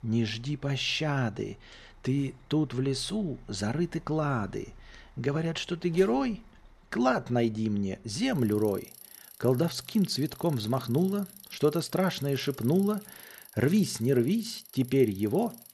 не жди пощады, ты тут в лесу зарыты клады. Говорят, что ты герой, клад найди мне, землю рой. Колдовским цветком взмахнула, что-то страшное шепнула. Рвись, не рвись, теперь его